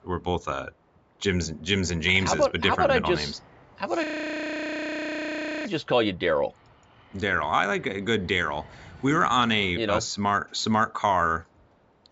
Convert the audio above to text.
we're both uh, Jim's Jim's and James's, but different how about middle I just, names. How about I just call you Daryl? Daryl, I like a good Daryl. We were on a, you know, a smart smart car